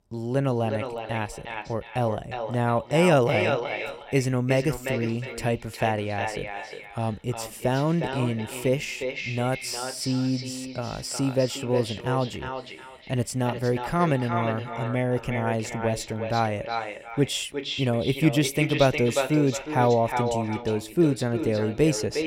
linolenic acid or LA. Now, ALA is an omega-3 type of fatty acid. Um, it's found in fish, nuts, seeds, uh, sea vegetables, and algae, and it's not very common in our Americanized Western diet, which you know, if you just think about those foods, how often do you eat those foods on a daily basis?